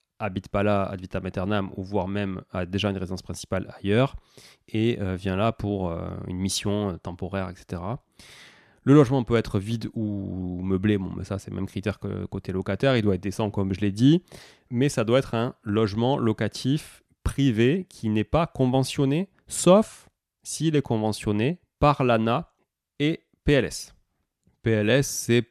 habite pas là à maternam ou voire même a déjà une résidence principale ailleurs, et euh, vient là pour euh, une mission temporaire, etc. Le logement peut être vide ou meublé, bon mais ça c'est le même critère que côté locataire, il doit être décent comme je l'ai dit, mais ça doit être un logement locatif privé qui n'est pas conventionné, sauf s'il est conventionné par l'ANA et PLS. PLS, c'est